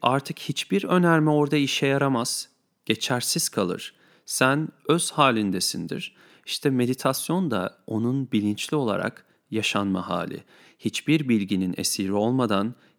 artık hiçbir önerme orada işe yaramaz, geçersiz kalır. Sen öz halindesindir.'' İşte meditasyon da onun bilinçli olarak yaşanma hali. Hiçbir bilginin esiri olmadan,